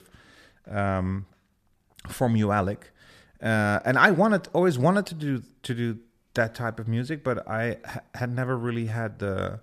um, Uh and I wanted always wanted to do to do that type of music but I ha- had never really had the